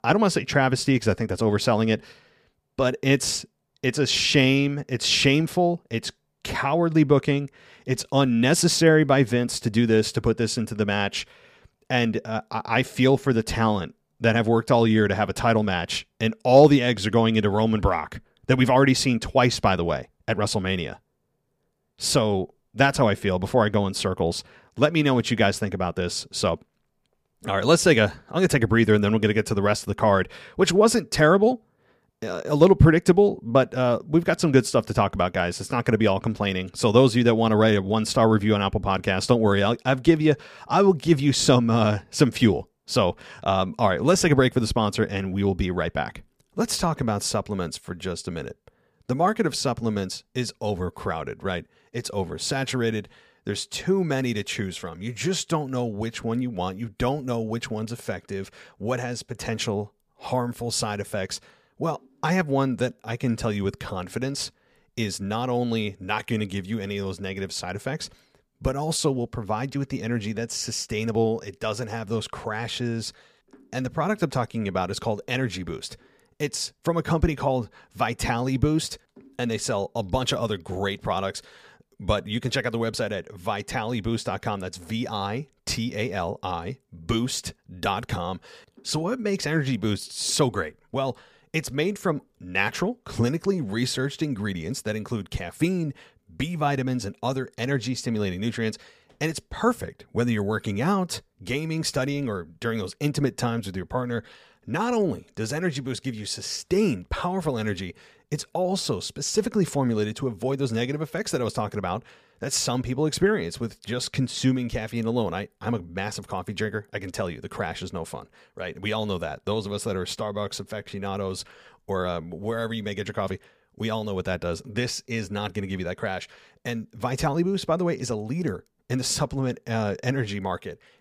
I don't want to say travesty because I think that's overselling it, but it's, it's a shame. It's shameful. It's, Cowardly booking. It's unnecessary by Vince to do this to put this into the match. And uh, I feel for the talent that have worked all year to have a title match, and all the eggs are going into Roman Brock that we've already seen twice, by the way, at WrestleMania. So that's how I feel. Before I go in circles, let me know what you guys think about this. So, all right, let's take a. I'm going to take a breather, and then we're going to get to the rest of the card, which wasn't terrible. A little predictable, but uh, we've got some good stuff to talk about, guys. It's not going to be all complaining. So, those of you that want to write a one-star review on Apple Podcasts, don't worry. I'll, I'll give you, I will give you some, uh, some fuel. So, um, all right, let's take a break for the sponsor, and we will be right back. Let's talk about supplements for just a minute. The market of supplements is overcrowded, right? It's oversaturated. There's too many to choose from. You just don't know which one you want. You don't know which one's effective. What has potential harmful side effects? Well, I have one that I can tell you with confidence is not only not going to give you any of those negative side effects, but also will provide you with the energy that's sustainable. It doesn't have those crashes, and the product I'm talking about is called Energy Boost. It's from a company called Vitali Boost, and they sell a bunch of other great products. But you can check out the website at VitaliBoost.com. That's V-I-T-A-L-I Boost.com. So, what makes Energy Boost so great? Well. It's made from natural, clinically researched ingredients that include caffeine, B vitamins, and other energy stimulating nutrients. And it's perfect whether you're working out, gaming, studying, or during those intimate times with your partner. Not only does Energy Boost give you sustained, powerful energy, it's also specifically formulated to avoid those negative effects that I was talking about. That's some people experience with just consuming caffeine alone I, i'm a massive coffee drinker i can tell you the crash is no fun right we all know that those of us that are starbucks affectionados or um, wherever you may get your coffee we all know what that does this is not going to give you that crash and vitality boost by the way is a leader in the supplement uh, energy market